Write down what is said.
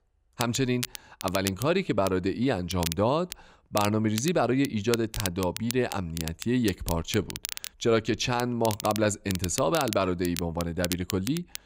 همچنین اولین کاری که برادئی انجام داد برنامه ریزی برای ایجاد تدابیر امنیتی یک پارچه بود چرا که چند ماه قبل از انتصاب البرادئی به عنوان دبیر کلی